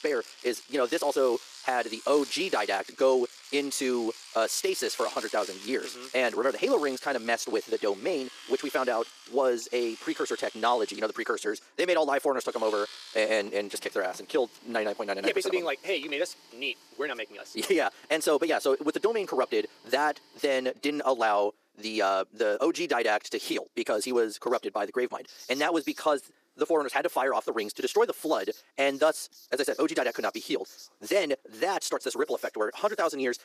Baer, is, you know, this also. Had the OG didact go into a uh, stasis for a hundred thousand years, mm-hmm. and remember the Halo rings kind of messed with the domain, which we found out was a precursor technology. You know, the precursors—they made all live foreigners took them over and, and and just kicked their ass and killed ninety nine point nine nine nine percent Yeah, basically being them. like, "Hey, you made us neat." we're not making us. Yeah. And so but yeah, so with the domain corrupted, that then didn't allow the uh, the OG didact to heal because he was corrupted by the gravemind. And that was because the forerunners had to fire off the rings to destroy the flood and thus as I said, OG didact could not be healed. Then that starts this ripple effect where 100,000 years,